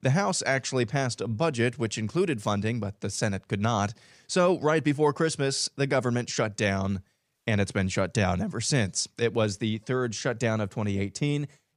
The House actually passed a budget which included funding, but the Senate could not. So, right before Christmas, the government shut down, and it's been shut down ever since. It was the third shutdown of 2018,